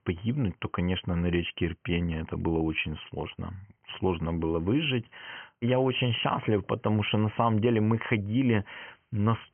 погибнуть, то, конечно, на речке Ирпения это было очень сложно. Сложно было выжить. Я очень счастлив, потому что на самом деле мы ходили